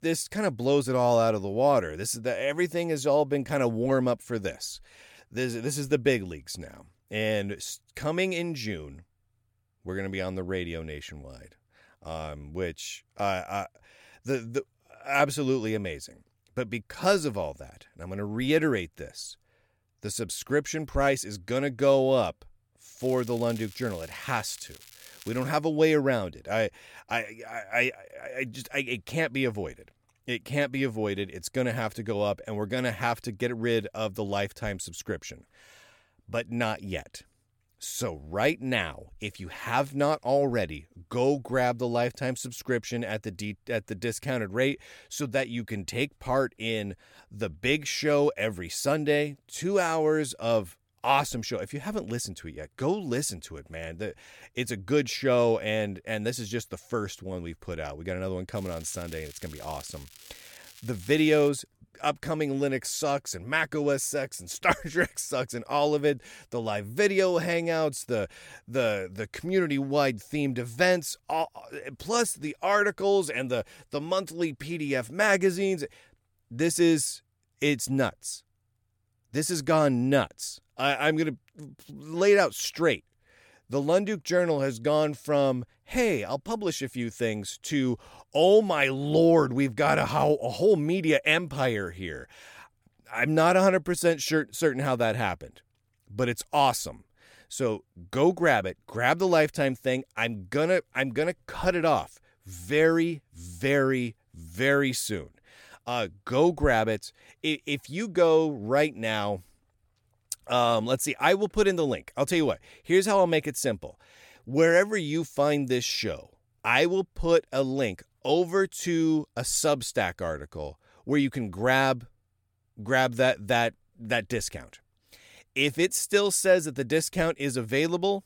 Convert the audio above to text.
this kind of blows it all out of the water. This is the, everything has all been kind of warm up for this. This this is the big leagues now. And coming in June, we're going to be on the radio nationwide, um, which uh, uh, the the absolutely amazing. But because of all that, and I'm going to reiterate this, the subscription price is going to go up for the Lunduke Journal. It has to. We don't have a way around it. I I, I, I, I just I, it can't be avoided. It can't be avoided. It's going to have to go up, and we're going to have to get rid of the lifetime subscription but not yet. So right now, if you have not already, go grab the lifetime subscription at the di- at the discounted rate so that you can take part in the big show every Sunday, 2 hours of awesome show. If you haven't listened to it yet, go listen to it, man. The, it's a good show and and this is just the first one we've put out. We got another one coming on Sunday and it's going to be awesome. The videos Upcoming Linux sucks and macOS sucks and Star Trek sucks and all of it. The live video hangouts, the the the community-wide themed events, all, plus the articles and the the monthly PDF magazines. This is it's nuts. This has gone nuts. I, I'm gonna lay it out straight. The Lunduke journal has gone from hey I'll publish a few things to oh my lord we've got a whole media empire here. I'm not 100% sure, certain how that happened, but it's awesome. So go grab it, grab the lifetime thing. I'm going to I'm going to cut it off very very very soon. Uh, go grab it. If you go right now, um, let's see, I will put in the link. I'll tell you what. here's how I'll make it simple. Wherever you find this show, I will put a link over to a substack article where you can grab grab that that that discount. If it still says that the discount is available,